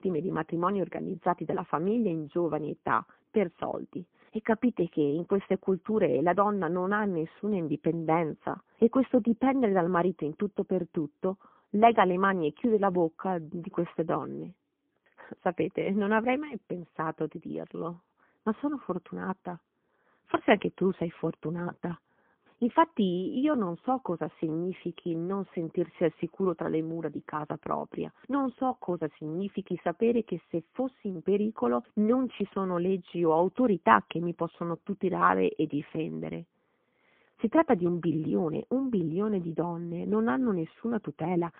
di matrimoni organizzati dalla famiglia in giovane età per soldi. E capite che in queste culture la donna non ha nessuna indipendenza e questo dipendere dal marito in tutto per tutto lega le mani e chiude la bocca di queste donne. Sapete, non avrei mai pensato di dirlo, ma sono fortunata. Forse anche tu sei fortunata. Infatti io non so cosa significhi non sentirsi al sicuro tra le mura di casa propria, non so cosa significhi sapere che se fossi in pericolo non ci sono leggi o autorità che mi possono tutelare e difendere. Si tratta di un bilione, un bilione di donne, non hanno nessuna tutela,